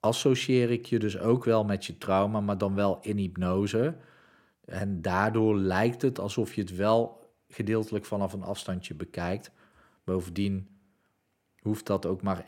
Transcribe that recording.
Associëer ik je dus ook wel met je trauma, maar dan wel in hypnose. En daardoor lijkt het alsof je het wel gedeeltelijk vanaf een afstandje bekijkt. Bovendien hoeft dat ook maar